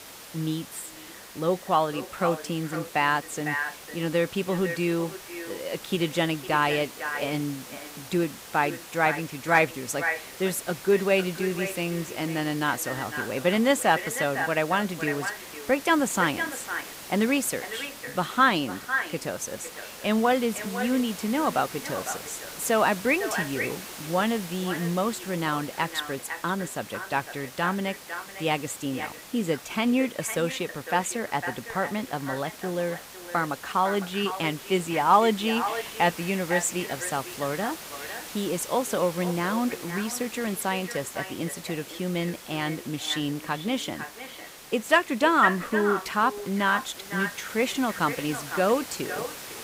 meats low quality proteins and fats and you know there are people who do a ketogenic diet and do it by driving through drive-thrus like there's a good way to do these things and then a not so healthy way but in this episode what i wanted to do was break down the science and the research behind Ketosis and what it is you need to know about ketosis. So, I bring to you one of the most renowned experts on the subject, Dr. Dominic DiAgostino. He's a tenured associate professor at the Department of Molecular Pharmacology and Physiology at the University of South Florida. He is also a renowned researcher and scientist at the Institute of Human and Machine Cognition. It's Dr. Dom who top notched nutritional companies go to